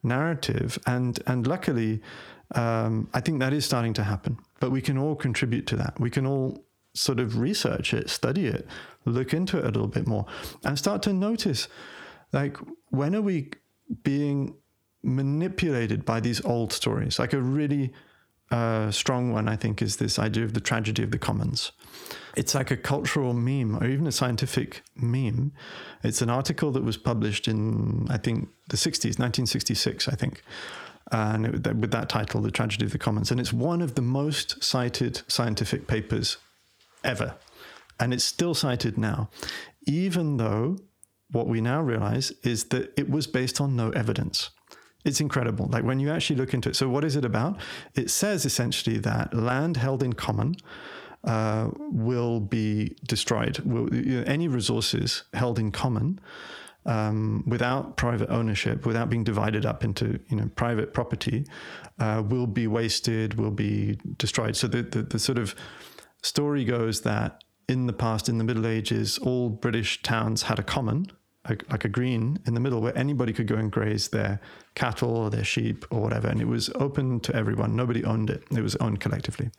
narrative, and and luckily, um, I think that is starting to happen, but we can all contribute to that. We can all sort of research it, study it, look into it a little bit more, and start to notice like when are we being manipulated by these old stories like a really uh, strong one i think is this idea of the tragedy of the commons it's like a cultural meme or even a scientific meme it's an article that was published in i think the 60s 1966 i think and it, with that title the tragedy of the commons and it's one of the most cited scientific papers ever and it's still cited now even though what we now realize is that it was based on no evidence. It's incredible. Like when you actually look into it. So, what is it about? It says essentially that land held in common uh, will be destroyed. Will, you know, any resources held in common um, without private ownership, without being divided up into you know, private property, uh, will be wasted, will be destroyed. So, the, the, the sort of story goes that in the past, in the Middle Ages, all British towns had a common. Like, like a green in the middle where anybody could go and graze their cattle or their sheep or whatever. And it was open to everyone. Nobody owned it. It was owned collectively.